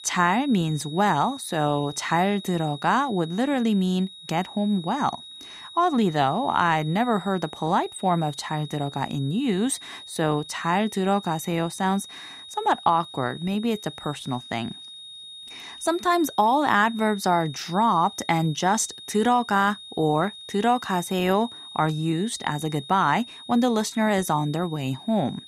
잘 means well, so 잘 들어가 would literally mean get home well. Oddly though, I'd never heard the polite form of 잘 들어가 in use, so 잘 들어가세요 sounds somewhat awkward. Maybe it's a personal thing. Sometimes all adverbs are dropped and just 들어가 or 들어가세요 are used as a goodbye when the listener is on their way home